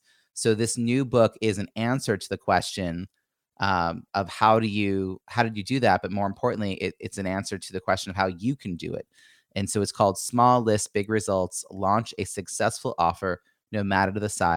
so this new book is an answer to the question um, of how do you how did you do that but more importantly it, it's an answer to the question of how you can do it and so it's called small list big results launch a successful offer no matter the